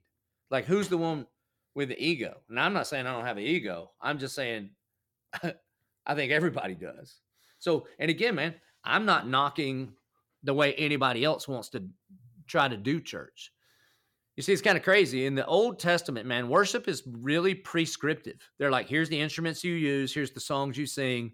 like who's the one with the ego and i'm not saying i don't have an ego i'm just saying i think everybody does so and again man i'm not knocking the way anybody else wants to try to do church you see, it's kind of crazy. In the Old Testament, man, worship is really prescriptive. They're like, here's the instruments you use. Here's the songs you sing.